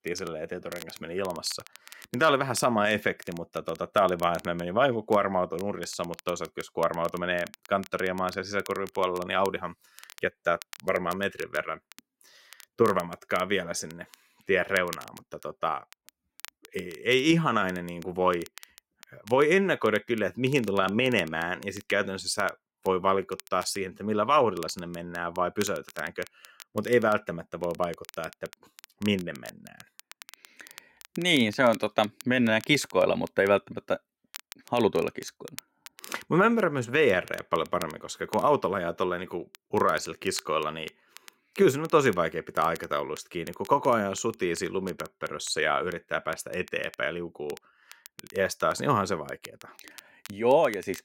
ja silleen, että meni ilmassa. Niin tämä oli vähän sama efekti, mutta tota, tämä oli vaan, että me meni vain joku kuorma-auto mutta toisaalta, jos kuorma-auto menee kanttoriamaan siellä puolella, niin Audihan jättää varmaan metrin verran turvamatkaa vielä sinne tien reunaan, mutta tota, ei, ei ihan aina niin voi, voi ennakoida kyllä, että mihin tullaan menemään, ja sitten käytännössä sä voi vaikuttaa siihen, että millä vauhdilla sinne mennään vai pysäytetäänkö, mutta ei välttämättä voi vaikuttaa, että minne mennään. Niin, se on tota, mennään kiskoilla, mutta ei välttämättä halutuilla kiskoilla. Mä ymmärrän myös VR paljon paremmin, koska kun autolla ja niin uraisilla kiskoilla, niin Kyllä se on tosi vaikea pitää aikatauluista kiinni, kun koko ajan sutiisi ja yrittää päästä eteenpäin ja liukuu niin onhan se vaikeaa. Joo, ja siis